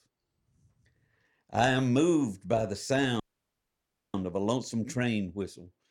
I am moved by the sound of a lonesome train whistle